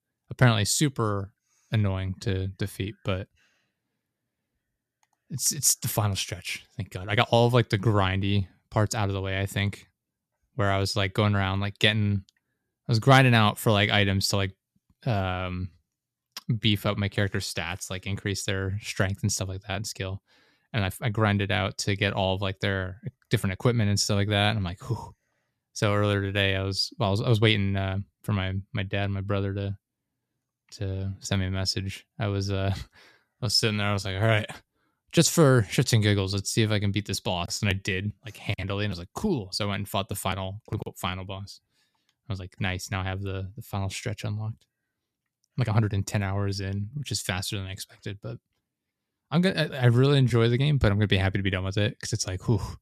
apparently super annoying to defeat but it's it's the final stretch thank god i got all of like the grindy parts out of the way i think where I was like going around, like getting, I was grinding out for like items to like um beef up my character stats, like increase their strength and stuff like that, and skill. And I I grinded out to get all of like their different equipment and stuff like that. And I'm like, Ooh. so earlier today, I was, well, I was, I was waiting uh, for my my dad, and my brother to to send me a message. I was uh, I was sitting there. I was like, all right. Just for shits and giggles, let's see if I can beat this boss, and I did. Like handle it, and I was like cool. So I went and fought the final, quote unquote, final boss. I was like nice. Now I have the the final stretch unlocked. I'm like 110 hours in, which is faster than I expected. But I'm gonna. I really enjoy the game, but I'm gonna be happy to be done with it because it's like,